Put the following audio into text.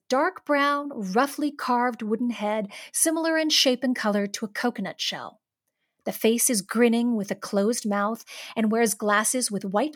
dark brown, roughly carved wooden head similar in shape and color to a coconut shell. The face is grinning with a closed mouth and wears glasses with